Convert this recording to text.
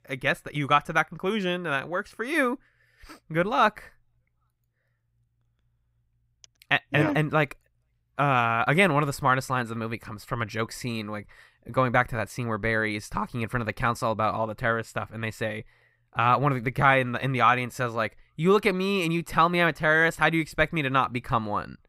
I guess that you got to that conclusion and that works for you. Good luck. And, yeah. and, and like. Uh, again one of the smartest lines of the movie comes from a joke scene, like going back to that scene where Barry is talking in front of the council about all the terrorist stuff and they say, uh, one of the, the guy in the in the audience says like, You look at me and you tell me I'm a terrorist, how do you expect me to not become one?